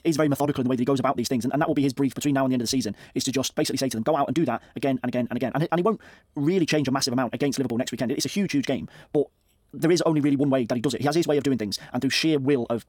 is very methodical in the way that he goes about these things, and, and that will be his brief between now and the end of the season is to just basically say to them, go out and do that again and again and again, and he, and he won't really change a massive amount against Liverpool next weekend. It's a huge huge game, but there is only really one way that he does it. He has his way of doing things, and through sheer will of